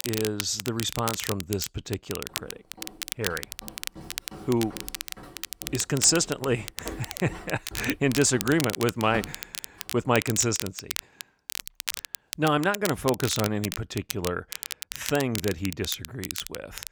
is the response from this particular critic harry who is consistently in disagreement with my with my consistency. Now, I'm not going to focus on any particular thing that he disagrees with,